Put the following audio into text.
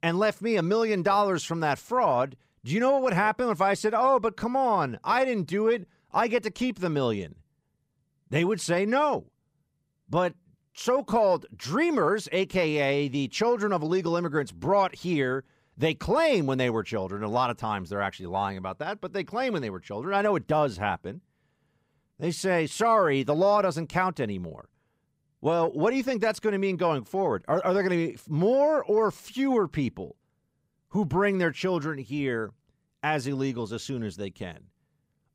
and left me a million dollars from that fraud do you know what would happen if i said oh but come on i didn't do it i get to keep the million they would say no. But so called dreamers, AKA the children of illegal immigrants brought here, they claim when they were children. A lot of times they're actually lying about that, but they claim when they were children. I know it does happen. They say, sorry, the law doesn't count anymore. Well, what do you think that's going to mean going forward? Are, are there going to be more or fewer people who bring their children here as illegals as soon as they can?